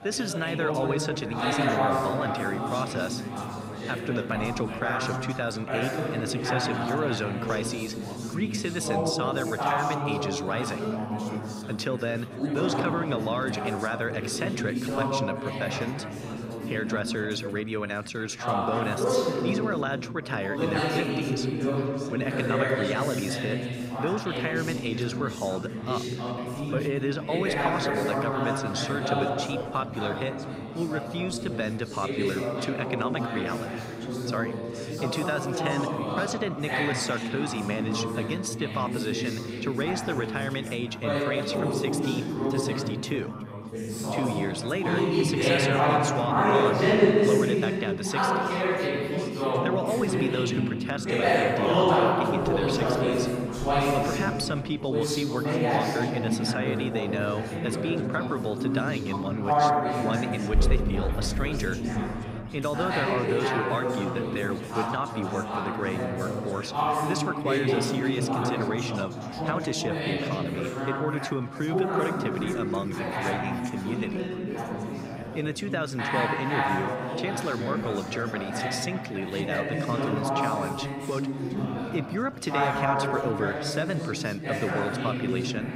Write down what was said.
this is neither always such an easy nor a voluntary process after the financial crash of 2008 and the successive eurozone crises greek citizens saw their retirement ages rising until then those covering a large and rather eccentric collection of professions hairdressers radio announcers trombonists these were allowed to retire in their 50s when economic realities hit those retirement ages were hauled up but it is always possible that governments in search of a cheap popular hit will refuse to bend to popular to economic reality. Sorry. In 2010, President Nicolas Sarkozy managed, against stiff opposition, to raise the retirement age in France from 60 to 62. Two years later, his successor, Francois Hollande, lowered it back down to 60. There will always be those who protest about the idea of working into their sixties. But perhaps some people will see working longer in a society they know as being preferable to dying in one which, one in which they feel a stranger and Although there are those who argue that there would not be work for the graying workforce, this requires a serious consideration of how to shift the economy in order to improve the productivity among the graying community in a two thousand twelve interview, Chancellor Merkel of Germany succinctly laid out the continent's challenge. Quote, if Europe today accounts for over 7% of the world's population,